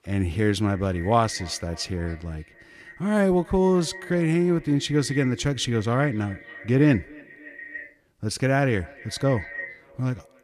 And here's my buddy Wasis that's here, like, all right, well, cool. It's great, hanging with you. And she goes to get in the truck. She goes, All right, now get in. Let's get out of here. Let's go. And we're like